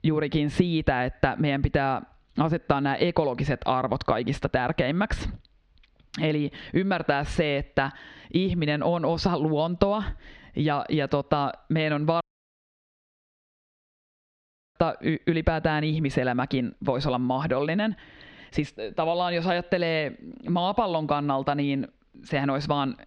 juurikin siitä, että meidän pitää Asettaa nämä ekologiset arvot kaikista tärkeimmäksi. Eli ymmärtää se, että ihminen on osa luontoa ja, ja tota, meidän on varmistettava jotta y- ylipäätään ihmiselämäkin voisi olla mahdollinen. Siis tavallaan, jos ajattelee maapallon kannalta, niin sehän olisi vain